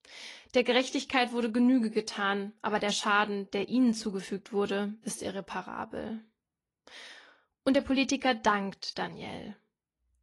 Der Gerechtigkeit wurde Genüge getan, aber der Schaden, der ihnen zugefügt wurde, ist irreparabel. Und der Politiker dankt Daniel.